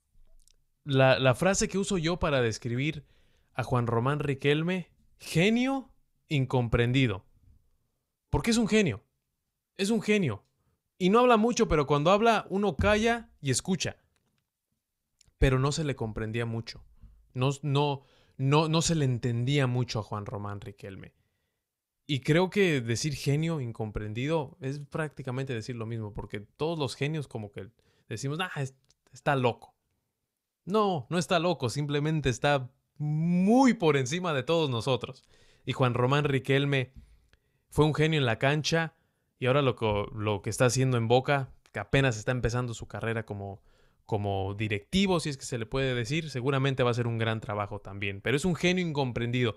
la, la frase que uso yo para describir a Juan Román Riquelme, genio incomprendido. Porque es un genio. Es un genio. Y no habla mucho, pero cuando habla uno calla y escucha pero no se le comprendía mucho, no, no, no, no se le entendía mucho a Juan Román Riquelme. Y creo que decir genio incomprendido es prácticamente decir lo mismo, porque todos los genios como que decimos, ah, es, está loco. No, no está loco, simplemente está muy por encima de todos nosotros. Y Juan Román Riquelme fue un genio en la cancha y ahora lo que, lo que está haciendo en Boca, que apenas está empezando su carrera como... Como directivo, si es que se le puede decir, seguramente va a ser un gran trabajo también. Pero es un genio incomprendido.